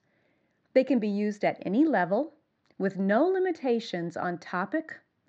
They can be used at any level with no limitations on topic,